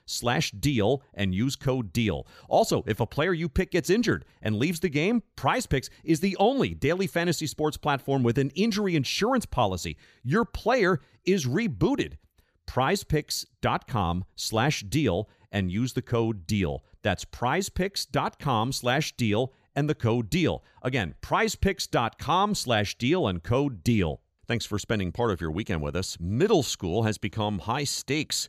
and use code DEAL. Also, if a player you pick gets injured and leaves the game, PrizePicks is the only daily fantasy sports platform with an injury insurance policy. Your player is rebooted. PrizePicks.com/deal and use the code DEAL. That's prizepicks.com/deal. And the code deal. Again, prizepicks.com slash deal and code deal. Thanks for spending part of your weekend with us. Middle school has become high stakes.